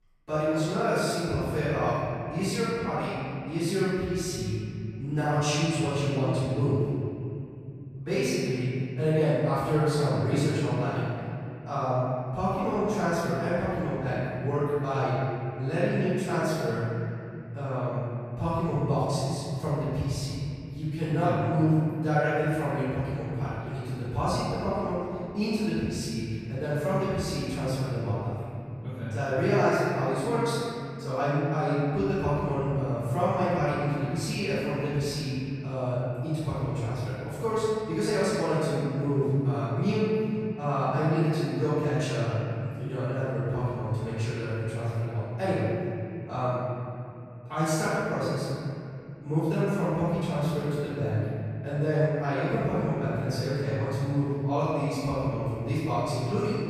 But it was not a simple affair of: is your party? Is your PC? Now choose what you want to move. Basically, and again after some research online. Um, Pokémon Transfer and Pokémon Bank work by letting you transfer um, Pokémon boxes from the PC. You cannot okay. move directly from your Pokémon party. You need to deposit the Pokémon into the PC, and then from the PC transfer them online. Okay. So I realized how this works. So I I put the Pokémon uh, from my party into the PC, and uh, from the PC uh, into Pokémon Transfer. Of course, because I also wanted to move uh, Mew. Uh, I needed to go catch uh, you know, another Pokemon to make sure that I can transfer them all. Anyway, um, I start the process, move them from Poki Transfer to the bank, and then I open Pokemon Bank and I say, okay, I want to move all of these Pokemon from this box, including